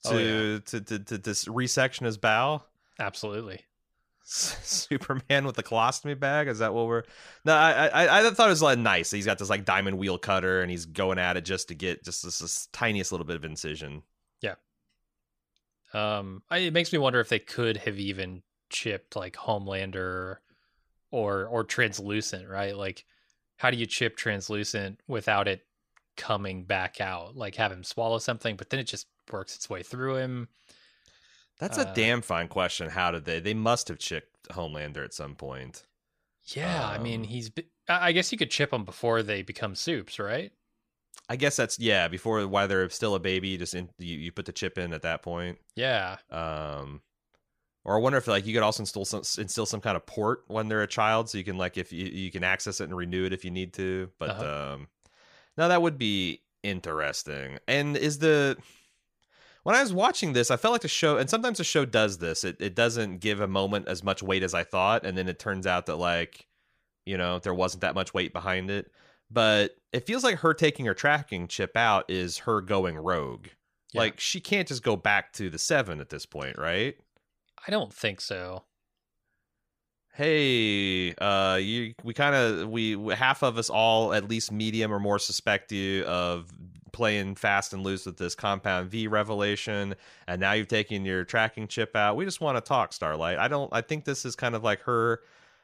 to, oh, yeah. to, to to to resection his bowel. Absolutely. Superman with the colostomy bag—is that what we're? No, I, I I thought it was nice. He's got this like diamond wheel cutter, and he's going at it just to get just this, this tiniest little bit of incision. Yeah. Um, I, it makes me wonder if they could have even chipped like Homelander or or translucent, right? Like, how do you chip translucent without it coming back out? Like, have him swallow something, but then it just works its way through him. That's a uh, damn fine question. How did they? They must have chipped Homelander at some point. Yeah, um, I mean, he's. I guess you could chip them before they become soups, right? I guess that's yeah. Before, while they're still a baby, you just in, you, you put the chip in at that point. Yeah. Um. Or I wonder if, like, you could also install some, instill some some kind of port when they're a child, so you can like if you you can access it and renew it if you need to. But uh-huh. um. Now that would be interesting. And is the when i was watching this i felt like the show and sometimes the show does this it, it doesn't give a moment as much weight as i thought and then it turns out that like you know there wasn't that much weight behind it but it feels like her taking her tracking chip out is her going rogue yeah. like she can't just go back to the seven at this point right i don't think so hey uh you, we kind of we half of us all at least medium or more suspect you of playing fast and loose with this compound v revelation and now you've taken your tracking chip out we just want to talk starlight i don't i think this is kind of like her